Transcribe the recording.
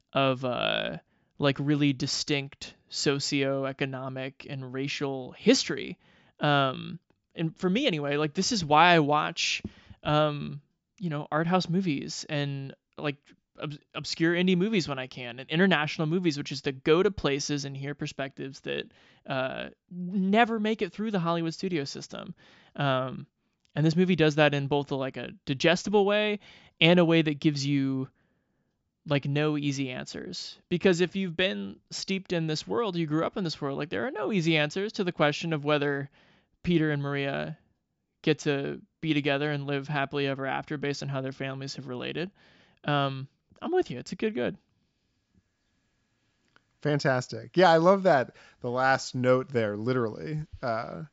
of uh, like really distinct socio-economic and racial history um, and for me anyway like this is why i watch um, you know art house movies and like Obs- obscure indie movies when i can and international movies which is to go to places and hear perspectives that uh never make it through the hollywood studio system um and this movie does that in both a, like a digestible way and a way that gives you like no easy answers because if you've been steeped in this world you grew up in this world like there are no easy answers to the question of whether peter and maria get to be together and live happily ever after based on how their families have related um, I'm with you. It's a good good, fantastic, yeah, I love that the last note there, literally,